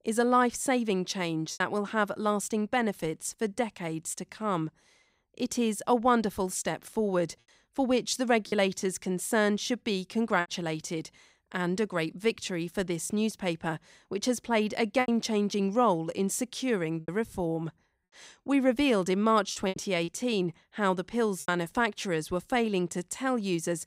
is a life saving change that will have lasting benefits for decades to come. It is a wonderful step forward for which the regulators concerned should be congratulated and a great victory for this newspaper which has played a game changing role in securing the reform. We revealed in March 2018 how the pills manufacturers were failing to tell users